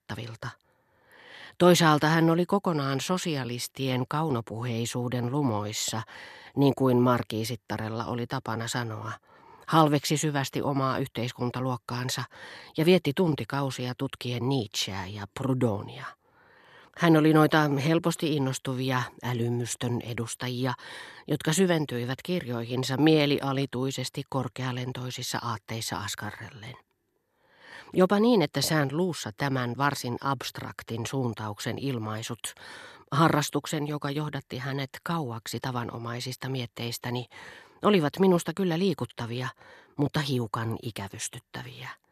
Toisaalta hän oli kokonaan sosialistien kaunopuheisuuden lumoissa, niin kuin Markiisittarella oli tapana sanoa. Halveksi syvästi omaa yhteiskuntaluokkaansa ja vietti tuntikausia tutkien Nietzscheä ja Prudonia. Hän oli noita helposti innostuvia älymystön edustajia, jotka syventyivät kirjoihinsa mielialituisesti korkealentoisissa aatteissa askarrelleen. Jopa niin, että sään luussa tämän varsin abstraktin suuntauksen ilmaisut, harrastuksen, joka johdatti hänet kauaksi tavanomaisista mietteistäni, olivat minusta kyllä liikuttavia, mutta hiukan ikävystyttäviä.